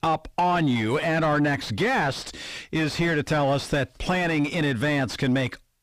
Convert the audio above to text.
up on you. And our next guest is here to tell us that planning in advance can make.